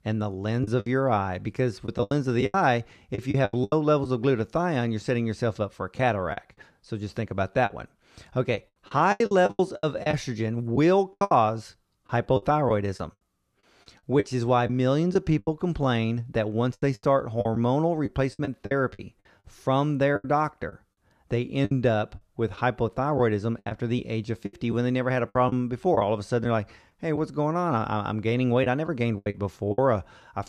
and the lens of your eye, because with the lens of the eye, if you have low levels of glutathione, you're setting yourself up for a cataract. So, just think about that one. Okay, high levels of estrogen will cause hypothyroidism, which is why millions of people complain that once they start hormonal replacement therapy from their doctor, they end up with hypothyroidism after the age of 50 when they never had a problem before. All of a sudden, they're like, Hey, what's going on? I, I'm gaining weight. I never gained weight before. Uh, I